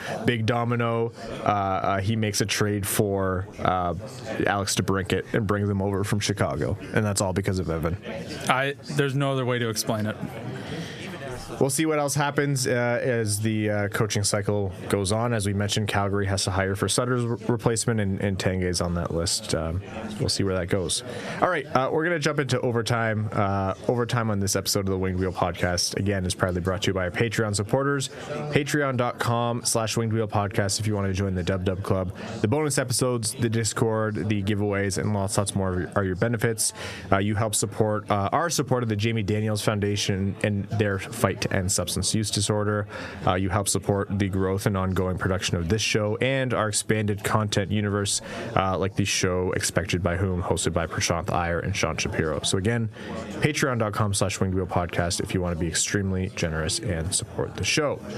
big domino uh, uh, he makes a trade for uh, alex to bring and brings them over from chicago and that's all because of evan I there's no other way to explain it we'll see what else happens uh, as the uh, coaching cycle goes on as we mentioned calgary has to hire for sutter's re- replacement and tanguay is on that list um, we'll see where that goes all right, uh, we're going to jump into overtime. Uh, overtime on this episode of the Winged Wheel Podcast, again, is proudly brought to you by our Patreon supporters. Patreon.com slash Winged Wheel Podcast if you want to join the Dub Dub Club. The bonus episodes, the Discord, the giveaways, and lots lots more are your benefits. Uh, you help support uh, our support of the Jamie Daniels Foundation and their fight to end substance use disorder. Uh, you help support the growth and ongoing production of this show and our expanded content universe. Uh, like the show Expected by Whom, hosted by Prashanth Iyer and Sean Shapiro. So again, patreon.com slash Podcast if you want to be extremely generous and support the show.